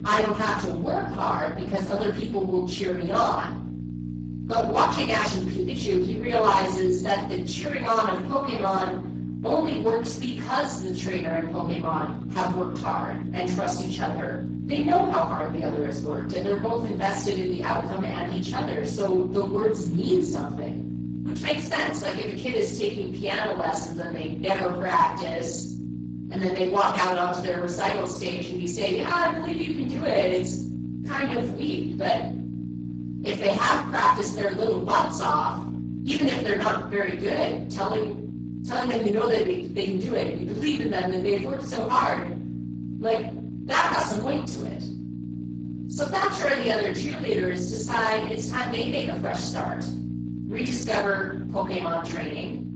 I don't have to work hard because other people will cheer me on. But watching Ash and Pikachu, he realizes that the cheering on of Pokemon. Only works because the trainer and Pokemon have worked hard and trust each other. They know how hard the other has worked and they're both invested in the outcome and each other. So the words mean something, which makes sense. Like if a kid is taking piano lessons and they never practice and then they walk out onto their recital stage and you say, Yeah, I believe you can do it, it's kind of weak. But if they have practiced their little butts off, even if they're not very good, telling Telling them you know that they, they can do it and you believe in them that they've worked so hard, like that has some weight to it. So, Thatcher and the other cheerleaders decide it's time they make a fresh start, rediscover Pokemon training